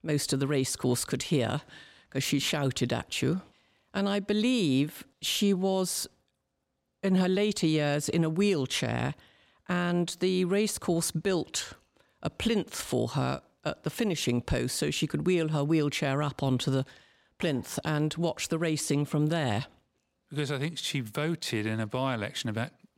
most of the racecourse could hear because she shouted at you. And I believe she was in her later years in a wheelchair. And the racecourse built a plinth for her at the finishing post so she could wheel her wheelchair up onto the plinth and watch the racing from there. Because I think she voted in a by election about.